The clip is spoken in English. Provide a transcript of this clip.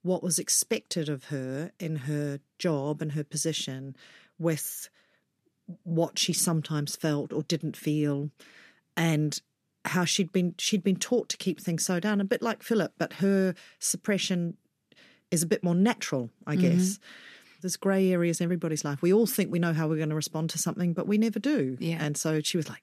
what was expected of her in her job and her position with what she sometimes felt or didn't feel and how she'd been she'd been taught to keep things so down a bit like philip but her suppression is a bit more natural i mm-hmm. guess there's grey areas in everybody's life we all think we know how we're going to respond to something but we never do yeah. and so she was